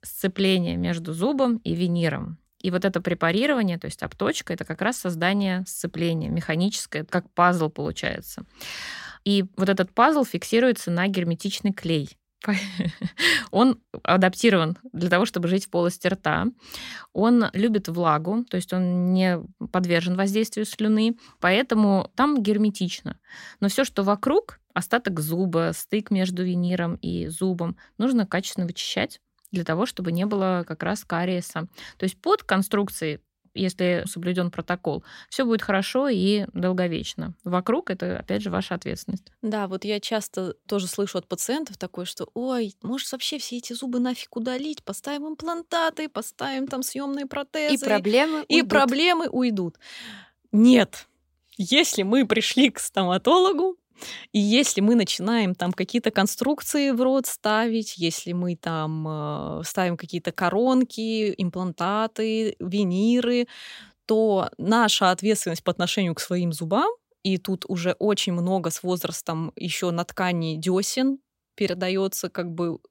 сцепление между зубом и виниром. И вот это препарирование, то есть обточка, это как раз создание сцепления, механическое, как пазл получается. И вот этот пазл фиксируется на герметичный клей. Он адаптирован для того, чтобы жить в полости рта. Он любит влагу, то есть он не подвержен воздействию слюны, поэтому там герметично. Но все, что вокруг, остаток зуба, стык между виниром и зубом, нужно качественно вычищать для того, чтобы не было как раз кариеса. То есть под конструкцией если соблюден протокол, все будет хорошо и долговечно. Вокруг, это опять же ваша ответственность. Да, вот я часто тоже слышу от пациентов: такое: что: ой, может, вообще все эти зубы нафиг удалить, поставим имплантаты, поставим там съемные протезы. И проблемы, и, уйдут. И проблемы уйдут. Нет, если мы пришли к стоматологу, и если мы начинаем там какие-то конструкции в рот ставить, если мы там ставим какие-то коронки, имплантаты, виниры, то наша ответственность по отношению к своим зубам, и тут уже очень много с возрастом еще на ткани десен передается, как